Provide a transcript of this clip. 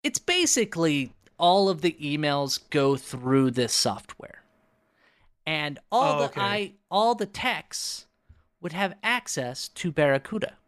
It's basically all of the emails go through this software. And all oh, okay. the I all the techs would have access to Barracuda.